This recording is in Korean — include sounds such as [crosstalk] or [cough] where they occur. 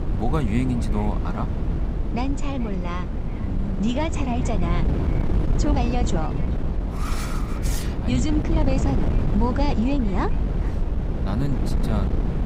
뭐가 유행인지도 알아? 난잘 몰라. 음. 네가 잘 알잖아. 좀 알려줘. [laughs] 아니, 요즘 클럽에선 뭐가 유행이야? 나는 진짜